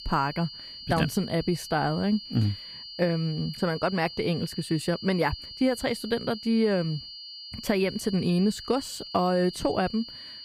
parker, Downton Abbey style, så man kan godt mærke det engelske, synes jeg. Men ja, de her tre studenter, de, de, de, de tager hjem til den ene skods, og to af dem,